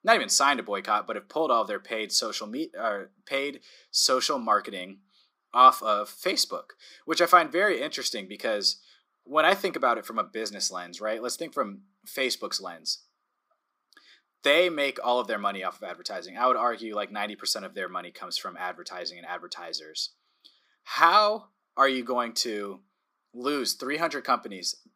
Not even signed a boycott, but have pulled all of their paid social me- or paid social marketing off of Facebook, which I find very interesting because when I think about it from a business lens, right? Let's think from Facebook's lens. They make all of their money off of advertising. I would argue like ninety percent of their money comes from advertising and advertisers. How are you going to lose three hundred companies,